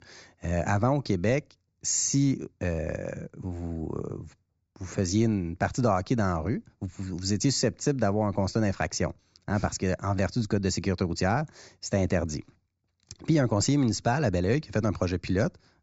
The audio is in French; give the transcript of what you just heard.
Euh, avant au Québec, si euh, vous vous faisiez une partie de hockey dans la rue, vous, vous étiez susceptible d'avoir un constat d'infraction. Hein, parce que, en vertu du Code de sécurité routière, c'était interdit. Puis, il y a un conseiller municipal à Belleuil qui a fait un projet pilote